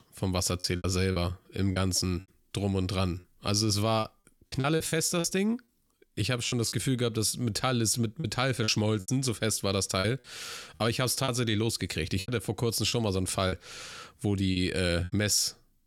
vom Wasserzähler selber im ganzen drum und dran. Also es war knallefest das Ding. Ich habe schon das Gefühl gehabt, das Metall ist mit Metall verschmolzen, so fest war das Teil. Aber ich habe es tatsächlich losgekriegt. Ich hatte vor kurzem schon mal so einen Fall, wo die äh,